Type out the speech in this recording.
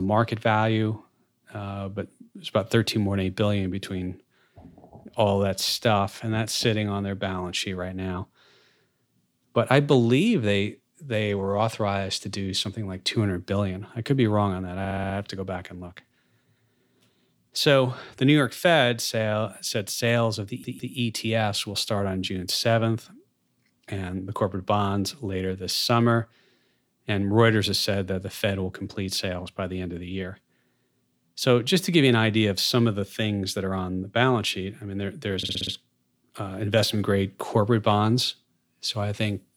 market value uh, but it's about 13.8 billion between all that stuff and that's sitting on their balance sheet right now but i believe they, they were authorized to do something like 200 billion i could be wrong on that i have to go back and look so the New York Fed say, said sales of the ETFs will start on June seventh, and the corporate bonds later this summer. And Reuters has said that the Fed will complete sales by the end of the year. So just to give you an idea of some of the things that are on the balance sheet, I mean there, there's uh, investment grade corporate bonds. So I think